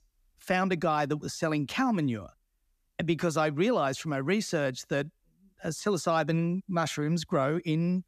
found a guy that was selling cow manure because I realized from my research that psilocybin mushrooms grow in